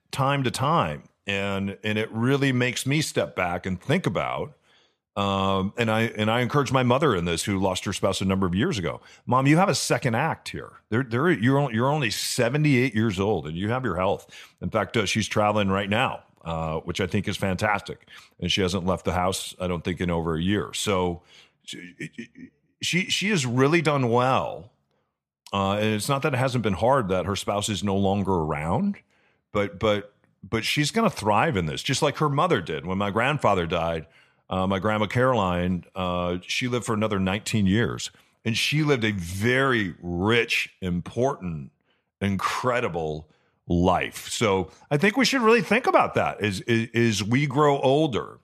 time to time, and and it really makes me step back and think about. Um, and I and I encourage my mother in this, who lost her spouse a number of years ago. Mom, you have a second act here. They're, they're, you're, only, you're only 78 years old, and you have your health. In fact, uh, she's traveling right now, uh, which I think is fantastic. And she hasn't left the house, I don't think, in over a year. So she she, she has really done well. Uh, and it's not that it hasn't been hard that her spouse is no longer around, but but but she's going to thrive in this, just like her mother did when my grandfather died. Uh, my grandma Caroline, uh, she lived for another 19 years and she lived a very rich, important, incredible life. So I think we should really think about that as, as we grow older,